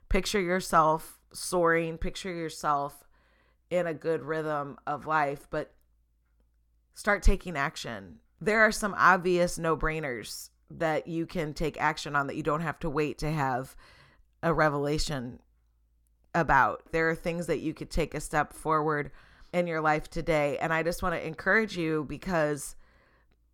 Picture yourself soaring, picture yourself in a good rhythm of life, but start taking action. There are some obvious no-brainers that you can take action on that you don't have to wait to have a revelation about. There are things that you could take a step forward in your life today and I just want to encourage you because